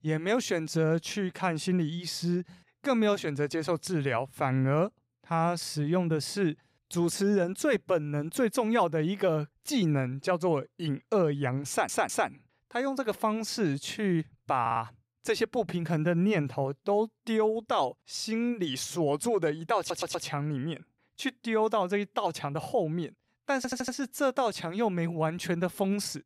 也没有选择去看心理医师，更没有选择接受治疗，反而他使用的是主持人最本能、最重要的一个技能，叫做隐恶扬善。他用这个方式去把。这些不平衡的念头都丢到心里锁住的一道墙里面去，丢到这一道墙的后面。但是这道墙又没完全的封死